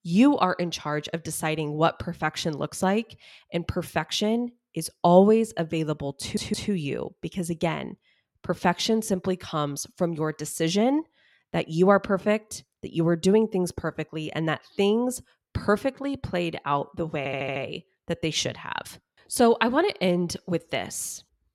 You are in charge of deciding what perfection looks like. And perfection is always available to you because, again, perfection simply comes from your decision that you are perfect, that you are doing things perfectly, and that things Perfectly played out the way that they should have. So I want to end with this